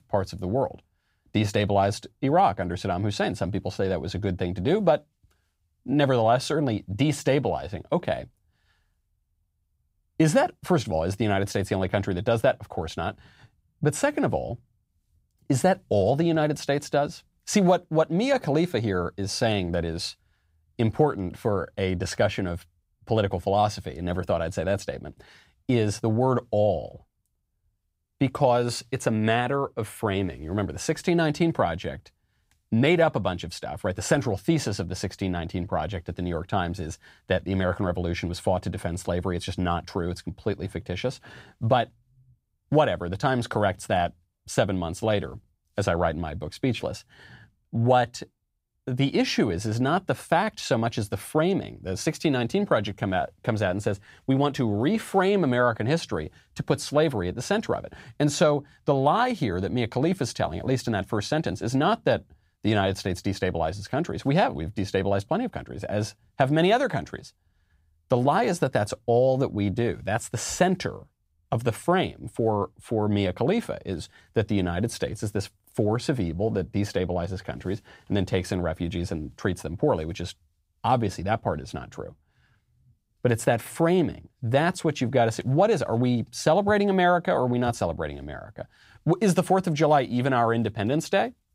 parts of the world. Destabilized Iraq under Saddam Hussein. Some people say that was a good thing to do, but nevertheless, certainly destabilizing. Okay. Is that, first of all, is the United States the only country that does that? Of course not. But second of all, is that all the United States does? See, what, what Mia Khalifa here is saying that is important for a discussion of political philosophy, and never thought I'd say that statement, is the word all because it's a matter of framing. You remember the 1619 Project. Made up a bunch of stuff, right? The central thesis of the 1619 project at the New York Times is that the American Revolution was fought to defend slavery. It's just not true. It's completely fictitious. But whatever. The Times corrects that seven months later, as I write in my book, Speechless. What the issue is, is not the fact so much as the framing. The 1619 project come out, comes out and says, we want to reframe American history to put slavery at the center of it. And so the lie here that Mia Khalifa is telling, at least in that first sentence, is not that the United States destabilizes countries we have we've destabilized plenty of countries as have many other countries the lie is that that's all that we do that's the center of the frame for for Mia Khalifa is that the United States is this force of evil that destabilizes countries and then takes in refugees and treats them poorly which is obviously that part is not true but it's that framing that's what you've got to see what is it? are we celebrating america or are we not celebrating america is the 4th of July even our independence day